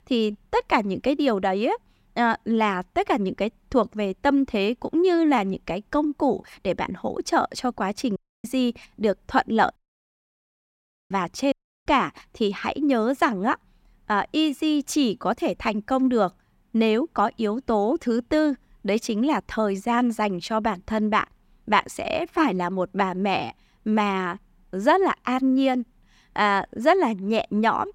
thì tất cả những cái điều đấy ấy, uh, là tất cả những cái thuộc về tâm thế cũng như là những cái công cụ để bạn hỗ trợ cho quá trình easy được thuận lợi và trên cả thì hãy nhớ rằng á uh, easy chỉ có thể thành công được nếu có yếu tố thứ tư, đấy chính là thời gian dành cho bản thân bạn bạn sẽ phải là một bà mẹ mà rất là an nhiên, à, rất là nhẹ nhõm